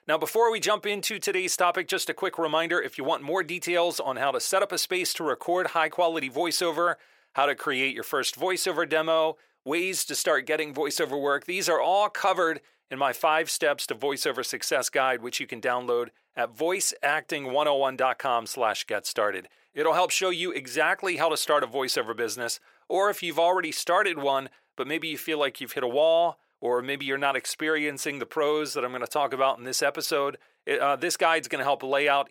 Now, before we jump into today's topic, just a quick reminder if you want more details on how to set up a space to record high quality voiceover, how to create your first voiceover demo, ways to start getting voiceover work. These are all covered in my five steps to voiceover success guide, which you can download at voiceacting101.com/slash get started. It'll help show you exactly how to start a voiceover business, or if you've already started one, but maybe you feel like you've hit a wall, or maybe you're not experiencing the pros that I'm going to talk about in this episode. It, uh, this guide's going to help lay out